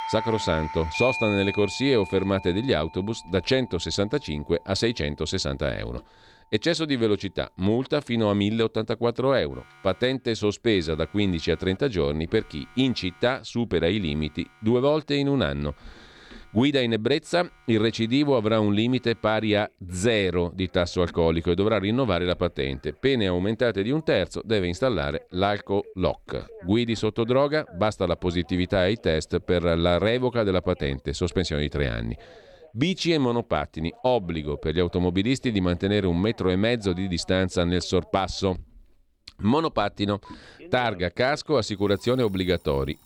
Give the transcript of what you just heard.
Sacro Santo. Sosta nelle corsie o fermate degli autobus da 165 a 660 euro. Eccesso di velocità, multa fino a 1.084 euro. Patente sospesa da 15 a 30 giorni per chi in città supera i limiti due volte in un anno. Guida in ebbrezza, il recidivo avrà un limite pari a zero di tasso alcolico e dovrà rinnovare la patente. Pene aumentate di un terzo, deve installare l'alcollock. Guidi sotto droga, basta la positività e i test per la revoca della patente. Sospensione di tre anni. Bici e monopattini. Obbligo per gli automobilisti di mantenere un metro e mezzo di distanza nel sorpasso. Monopattino. Targa, casco, assicurazione obbligatori.